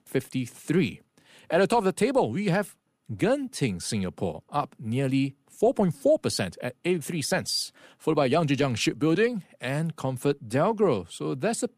fifty three. At the top of the table, we have Gunting Singapore up nearly four point four percent at eighty three cents. Followed by Yang Jiang Shipbuilding and Comfort Delgro. So that's the